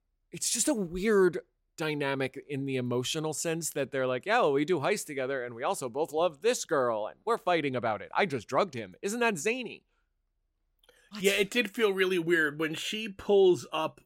it's just a weird Dynamic in the emotional sense that they're like, Oh, we do heists together, and we also both love this girl, and we're fighting about it. I just drugged him. Isn't that zany? What? Yeah, it did feel really weird when she pulls up